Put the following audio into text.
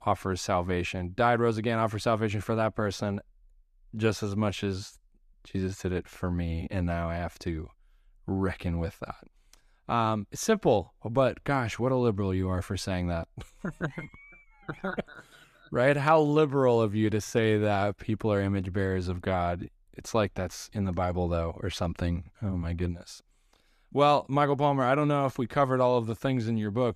offers salvation died rose again offers salvation for that person just as much as jesus did it for me and now i have to reckon with that um simple but gosh what a liberal you are for saying that right how liberal of you to say that people are image bearers of god it's like that's in the bible though or something oh my goodness well michael palmer i don't know if we covered all of the things in your book